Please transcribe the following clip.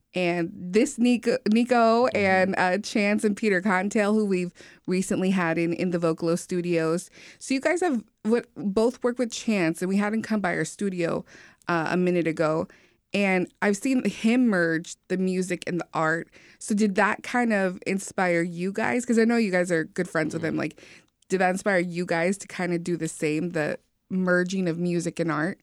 and this Nico, Nico, and uh, Chance, and Peter Cottontail, who we've recently had in in the Vocalo Studios. So you guys have w- both worked with Chance, and we hadn't come by our studio uh, a minute ago. And I've seen him merge the music and the art. So, did that kind of inspire you guys? Because I know you guys are good friends with mm. him. Like, did that inspire you guys to kind of do the same, the merging of music and art?